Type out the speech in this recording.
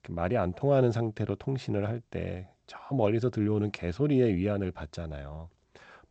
말이 안 통하는 상태로 통신을 할때저 멀리서 들려오는 개소리의 위안을 받잖아요.